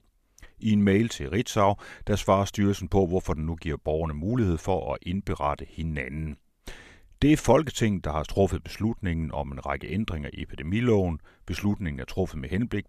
i en mail til Ritzau, der svarer styrelsen på, hvorfor den nu giver borgerne mulighed for at indberette hinanden. Det er Folketinget, der har truffet beslutningen om en række ændringer i epidemiloven. Beslutningen er truffet med henblik